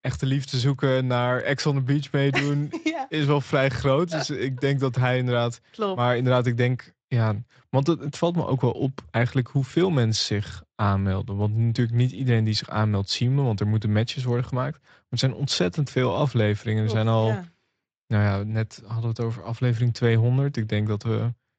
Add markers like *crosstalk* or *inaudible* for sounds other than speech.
Echte liefde zoeken naar Ex on the Beach meedoen *laughs* ja. is wel vrij groot ja. dus ik denk dat hij inderdaad. Klopt. Maar inderdaad ik denk ja. Want het, het valt me ook wel op eigenlijk hoeveel mensen zich aanmelden, want natuurlijk niet iedereen die zich aanmeldt zien we, want er moeten matches worden gemaakt. Maar het zijn ontzettend veel afleveringen, er zijn al ja. nou ja, net hadden we het over aflevering 200. Ik denk dat we